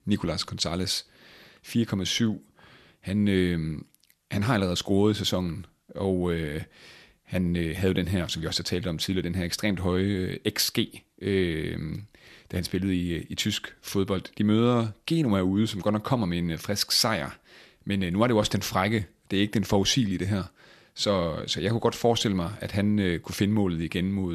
Nicolas González. 4,7. Han, øh, han har allerede scoret i sæsonen, og øh, han øh, havde den her, som vi også har talt om tidligere, den her ekstremt høje øh, XG, øh, da han spillede i, i tysk fodbold. De møder Genoa ude, som godt nok kommer med en øh, frisk sejr, men øh, nu er det jo også den frække, det er ikke den forudsigelige det her, så, så jeg kunne godt forestille mig, at han øh, kunne finde målet igen